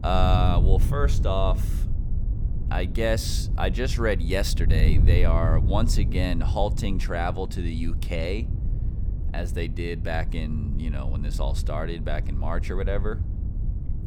uh well first off I guess I just read yesterday they are once again halting travel to the UK as they did back in, you know, when this all started back in March or whatever.